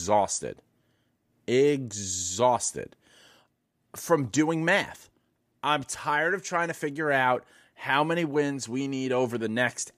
Exhausted from doing math. I'm tired of trying to figure out how many wins we need over the next